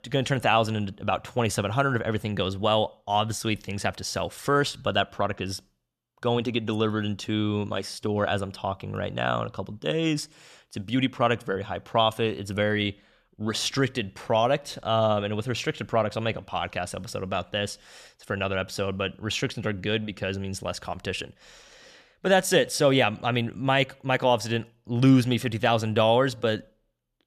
going to turn thousand into about twenty seven hundred if everything goes well. Obviously, things have to sell first. But that product is going to get delivered into my store as I'm talking right now in a couple of days. It's a beauty product, very high profit. It's a very restricted product, um, and with restricted products, I'll make a podcast episode about this it's for another episode. But restrictions are good because it means less competition. But that's it. So, yeah, I mean, Mike, Michael obviously didn't lose me $50,000, but